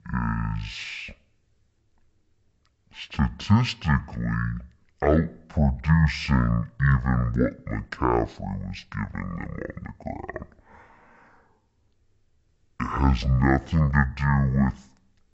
is statistically outproducing even what McCaffrey was giving them on the ground, it has nothing to do with